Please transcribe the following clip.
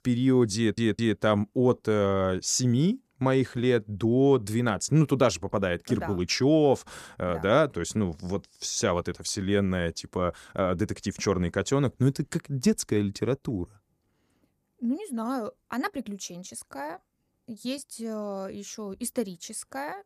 периоде там, от 7 моих лет до 12. Ну, туда же попадает да. Кир Булычев, да. да, то есть, ну, вот вся вот эта вселенная, типа детектив Черный котенок. Ну, это как детская литература. Ну, не знаю, она приключенческая, есть еще историческая.